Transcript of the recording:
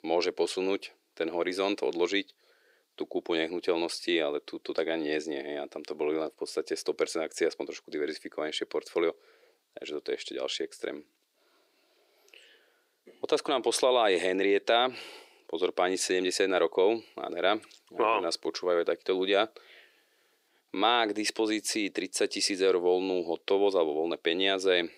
môže posunúť ten horizont, odložiť tú kúpu nehnuteľnosti, ale tu to tak ani nie je. Tam to bolo v podstate 100% akcia, aspoň trošku diverzifikovanejšie portfólio, takže toto je ešte ďalší extrém. Otázku nám poslala aj Henrieta, pozor páni, 71 rokov, Anera. No. nás počúvajú aj takíto ľudia má k dispozícii 30 tisíc eur voľnú hotovosť alebo voľné peniaze,